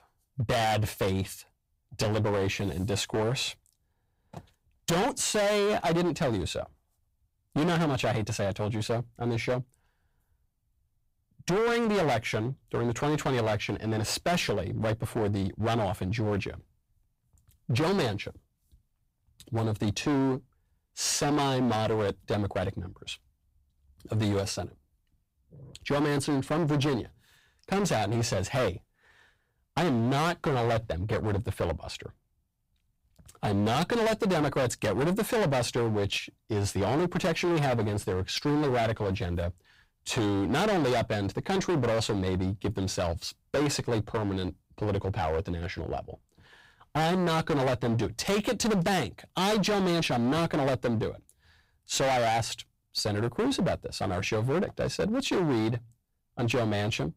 bad faith deliberation and discourse don't say i didn't tell you so you know how much I hate to say I told you so on this show? During the election, during the 2020 election, and then especially right before the runoff in Georgia, Joe Manchin, one of the two semi moderate Democratic members of the U.S. Senate, Joe Manchin from Virginia, comes out and he says, Hey, I am not going to let them get rid of the filibuster. I'm not going to let the Democrats get rid of the filibuster, which is the only protection we have against their extremely radical agenda, to not only upend the country, but also maybe give themselves basically permanent political power at the national level. I'm not going to let them do it. Take it to the bank. I, Joe Manchin, I'm not going to let them do it. So I asked Senator Cruz about this on our show verdict. I said, "What's your read on Joe Manchin?"